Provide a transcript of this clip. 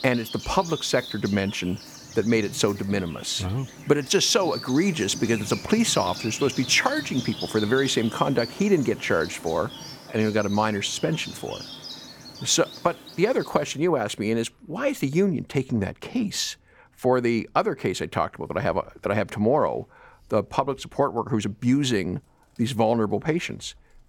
And it's the public sector dimension that made it so de minimis. Wow. But it's just so egregious because it's a police officer supposed to be charging people for the very same conduct he didn't get charged for. And he got a minor suspension for. Her. So, but the other question you asked me in is why is the union taking that case for the other case I talked about that I have a, that I have tomorrow, the public support worker who's abusing these vulnerable patients?